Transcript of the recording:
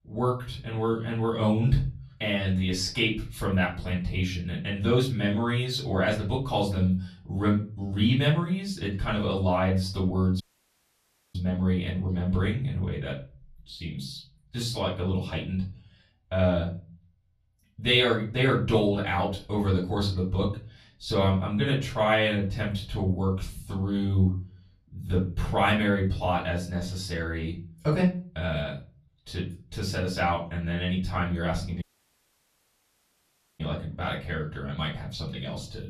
worked and were and were owned, and the escape from that plantation and, and those memories, or as the book calls them, re memories. It kind of elides the words memory and remembering in a way that seems just like a little heightened. Uh, they are they are doled out over the course of the book, so I'm I'm gonna try and attempt to work through the primary plot as necessary okay uh to to set us out and then anytime you're asking me like about a character i might have something else to